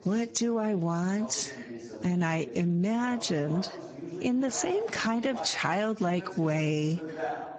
What do I want? And I imagined, in the same kind of childlike way,